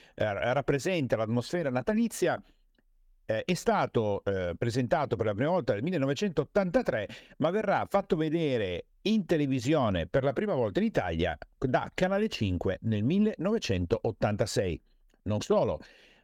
rappresenta l'atmosfera natalizia, eh, è stato eh, presentato per la prima volta nel 1983, ma verrà fatto vedere in televisione per la prima volta in Italia da Canale 5 nel 1986. Non solo,